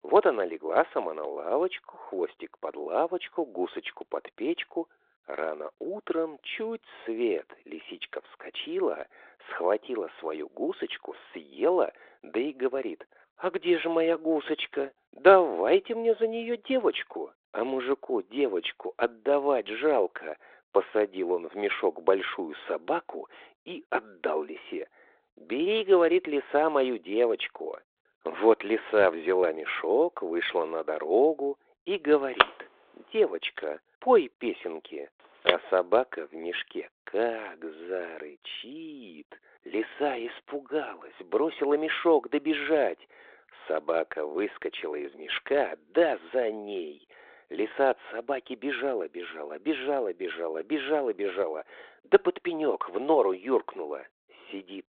Вот она легла сама на лавочку, хвостик под лавочку, гусочку под печку. Рано утром чуть свет. Лисичка вскочила, схватила свою гусочку, съела, да и говорит — «А где же моя гусочка? Давайте мне за нее девочку!» «А мужику девочку отдавать жалко!» Посадил он в мешок большую собаку и отдал лисе. «Бери, — говорит лиса, — мою девочку!» Вот лиса взяла мешок, вышла на дорогу и говорит. «Девочка, пой песенки!» А собака в мешке как зарычит! Лиса испугалась, бросила мешок добежать. Собака выскочила из мешка, да за ней. Лиса от собаки бежала, бежала, бежала, бежала, бежала, бежала, да под пенек в нору юркнула. Сидит